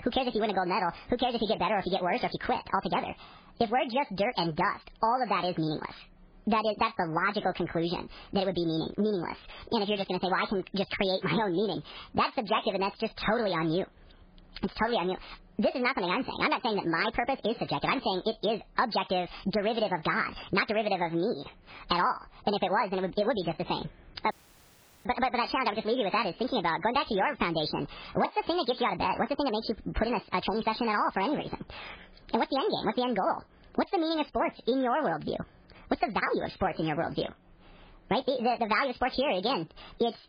Who cares if you win a gold medal? Who cares if you get better or if you get worse or if you quit altogether? If we're just dirt and dust, all of that is meaningless. That is that's the logical conclusion that it would be meaning meaningless. And if you're just going to say, well, I can just create my own meaning. That's subjective and that's just totally on you. It's totally on you. This is not something I'm saying. I'm not saying that my purpose is subjective. I'm saying it is objective, derivative of God, not derivative of me at all. And if it was, then it would it would be just the same. Uh, but but but that challenge I would just leave you with that is thinking about going back to your foundation what's the thing that gets you out of bed what's the thing that makes you put in a, a training session at all for any reason and what's the end game what's the end goal what's the meaning of sports in your worldview what's the value of sports in your worldview right the, the, the value of sports here again it's